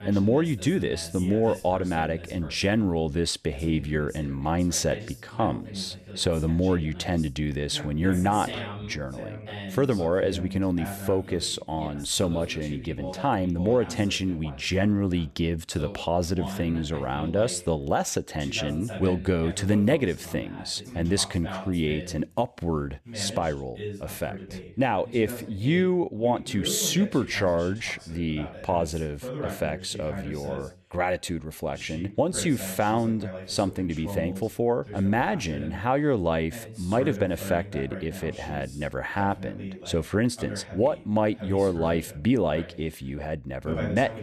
And the more you do this, the more automatic and general this behavior and mindset becomes. So the more you tend to do this when you're not journaling. Furthermore, as we can only focus on so much at any given time, the more attention we generally give to the positive things around us, the less attention will go to the negative things. And this can create an upward spiral effect. Now, if you want to supercharge the positive effects of your Gratitude reflection. Once you've found something to be thankful for, imagine how your life might have been affected if it had never happened. So, for instance, what might your life be like if you had never met?